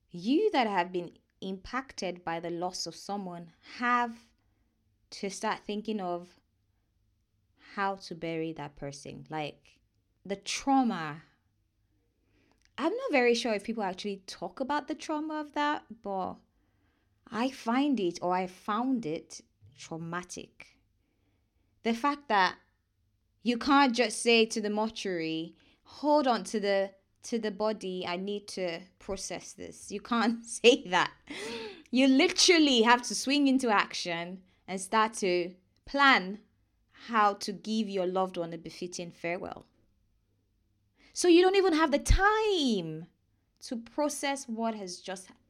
you that have been impacted by the loss of someone have to start thinking of how to bury that person. Like the trauma. I'm not very sure if people actually talk about the trauma of that, but. I find it, or I found it, traumatic. The fact that you can't just say to the mortuary, hold on to the, to the body, I need to process this. You can't say that. You literally have to swing into action and start to plan how to give your loved one a befitting farewell. So you don't even have the time to process what has just happened.